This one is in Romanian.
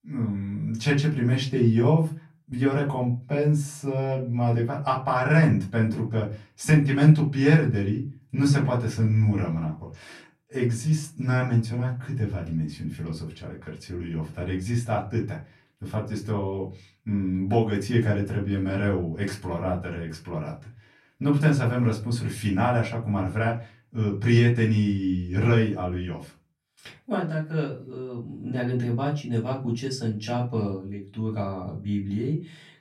ceea ce primește Iov e o recompensă adecu, aparent, pentru că sentimentul pierderii nu se poate să nu rămână acolo. Exist, nu am menționat câteva dimensiuni filozofice ale cărții lui Iov, dar există atâtea. De fapt, este o bogăție care trebuie mereu explorată, reexplorată. Nu putem să avem răspunsuri finale așa cum ar vrea prietenii răi al lui Iov. dacă ne-ar întreba cineva cu ce să înceapă lectura Bibliei,